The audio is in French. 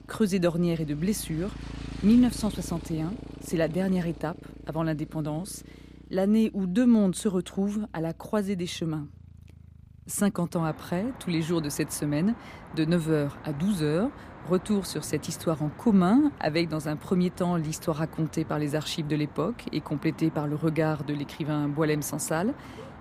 creusée d'ornières et de blessures. 1961, c'est la dernière étape avant l'indépendance, l'année où deux mondes se retrouvent à la croisée des chemins. 50 ans après, tous les jours de cette semaine, de 9h à 12h, retour sur cette histoire en commun, avec dans un premier temps l'histoire racontée par les archives de l'époque et complétée par le regard de l'écrivain Boilem Sansal.